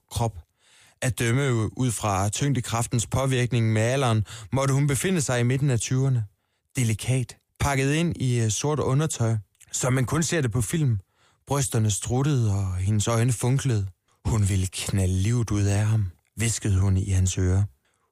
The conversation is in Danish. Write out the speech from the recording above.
At dømme ud fra tyngdekraftens påvirkning med alderen, måtte hun befinde sig i midten af 20'erne. Delikat, pakket ind i sort undertøj, som man kun ser det på film. Brysterne struttede, og hendes øjne funklede. Hun ville knalde livet ud af ham, viskede hun i hans øre.